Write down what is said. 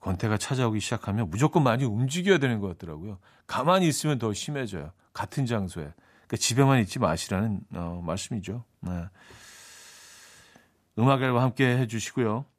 권태가 찾아오기 시작하면 무조건 많이 움직여야 되는 것 같더라고요. 가만히 있으면 더 심해져요. 같은 장소에. 집에만 있지 마시라는 말씀이죠. 네. 음악을 함께해 주시고요.